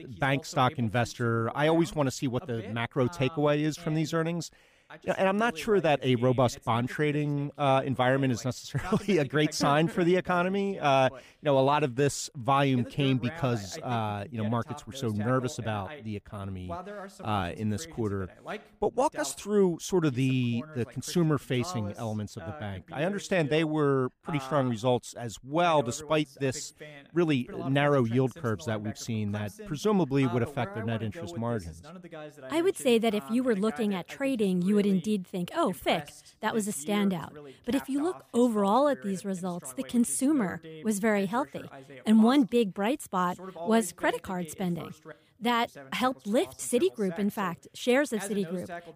bank stock investor, I always want to see what the macro takeaway is from these earnings. Yeah, you know, and I'm not sure that a robust bond trading uh, environment is necessarily a great sign for the economy. Uh, you know, a lot of this volume came because uh, you know markets were so nervous about the economy uh, in this quarter. But walk us through sort of the the consumer facing elements of the bank. I understand they were pretty strong results as well, despite this really narrow yield curves that we've seen, that presumably would affect their net interest margins. I would say that if you were looking at trading, you would indeed think, oh, FIC, that was a standout. But if you look overall at these results, the consumer was very healthy. And one big bright spot was credit card spending that helped lift Citigroup, in fact, shares of Citigroup